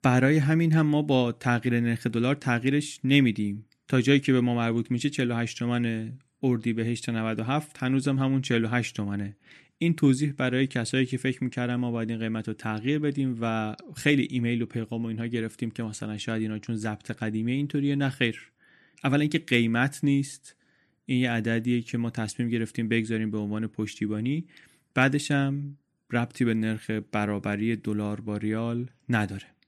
برای همین هم ما با تغییر نرخ دلار تغییرش نمیدیم تا جایی که به ما مربوط میشه 48 تومن اردی به ۷ هنوز هم همون 48 تومنه این توضیح برای کسایی که فکر میکردن ما باید این قیمت رو تغییر بدیم و خیلی ایمیل و پیغام و اینها گرفتیم که مثلا شاید اینا چون ضبط قدیمی اینطوریه نه خیر اولا اینکه قیمت نیست این یه عددیه که ما تصمیم گرفتیم بگذاریم به عنوان پشتیبانی بعدش هم به نرخ برابری دلار با ریال نداره